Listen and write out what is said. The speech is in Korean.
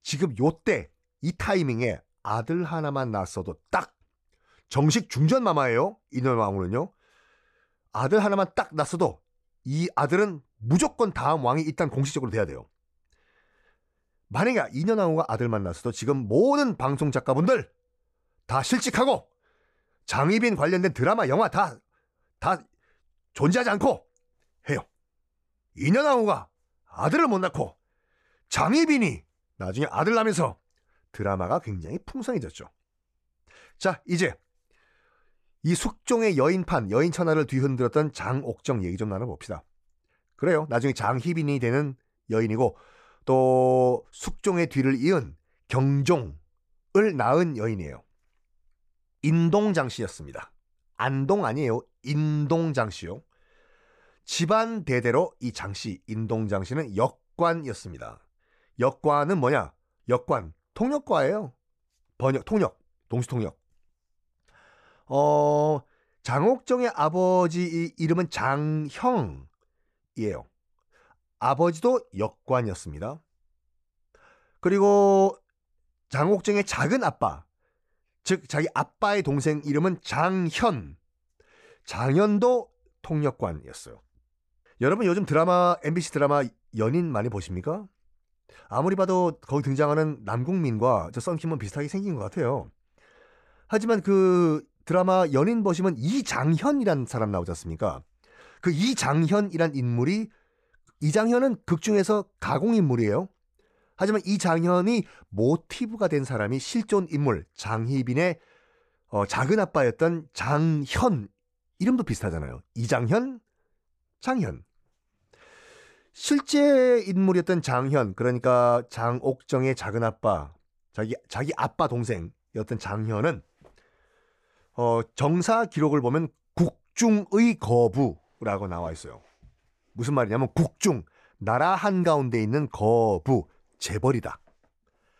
지금 요때이 타이밍에 아들 하나만 낳았어도 딱 정식 중전마마예요. 인현왕후는요. 아들 하나만 딱 낳았어도 이 아들은 무조건 다음 왕이 일단 공식적으로 돼야 돼요. 만약에 이년왕우가 아들 만났어도 지금 모든 방송 작가분들 다 실직하고 장희빈 관련된 드라마, 영화 다, 다 존재하지 않고 해요. 이년왕우가 아들을 못 낳고 장희빈이 나중에 아들 나면서 드라마가 굉장히 풍성해졌죠. 자, 이제 이 숙종의 여인판, 여인 천하를 뒤흔들었던 장옥정 얘기 좀 나눠봅시다. 그래요. 나중에 장희빈이 되는 여인이고 또, 숙종의 뒤를 이은 경종을 낳은 여인이에요. 인동장 씨였습니다. 안동 아니에요. 인동장 씨요. 집안 대대로 이장 씨, 인동장 씨는 역관이었습니다. 역관은 뭐냐? 역관. 통역과에요. 번역, 통역. 동시통역. 어, 장옥정의 아버지 이름은 장형이에요. 아버지도 역관이었습니다. 그리고 장옥정의 작은 아빠, 즉 자기 아빠의 동생 이름은 장현, 장현도 통역관이었어요. 여러분 요즘 드라마, MBC 드라마 연인 많이 보십니까? 아무리 봐도 거기 등장하는 남궁민과 저 썬킴은 비슷하게 생긴 것 같아요. 하지만 그 드라마 연인 보시면 이 장현이란 사람 나오지 않습니까? 그이 장현이란 인물이 이장현은 극중에서 가공 인물이에요. 하지만 이 장현이 모티브가 된 사람이 실존 인물 장희빈의 어, 작은 아빠였던 장현 이름도 비슷하잖아요. 이장현, 장현. 실제 인물이었던 장현, 그러니까 장옥정의 작은 아빠, 자기 자기 아빠 동생이었던 장현은 어, 정사 기록을 보면 국중의 거부라고 나와 있어요. 무슨 말이냐면 국중 나라 한 가운데 있는 거부 재벌이다.